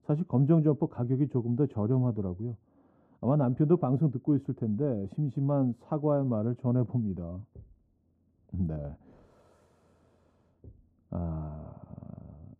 사실 검정 점퍼 가격이 조금 더 저렴하더라고요 아마 남편도 방송 듣고 있을 텐데 심심한 사과의 말을 전해봅니다 네